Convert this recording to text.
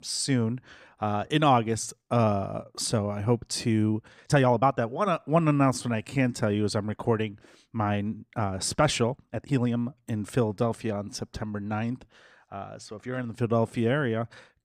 soon uh, in August. Uh, so I hope to tell you all about that. One one announcement I can tell you is I'm recording my uh, special at Helium in Philadelphia on September 9th. Uh, so if you're in the Philadelphia area,